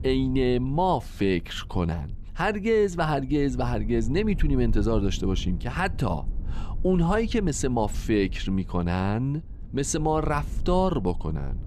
ما فکر کنند. هرگز و هرگز و هرگز نمیتونیم انتظار داشته باشیم که حتی اونهایی که مثل ما فکر میکنن مثل ما رفتار بکنن